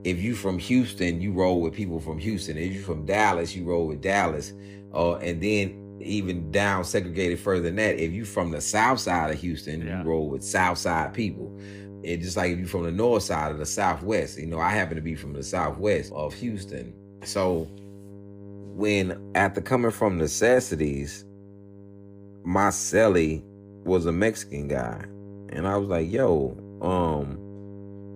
if you from Houston, you roll with people from Houston. If you are from Dallas, you roll with Dallas. Uh, and then even down segregated further than that. If you from the south side of Houston, yeah. you roll with south side people. And just like if you from the north side of the Southwest, you know I happen to be from the southwest of Houston. So when after coming from necessities, my cellie was a Mexican guy, and I was like, yo um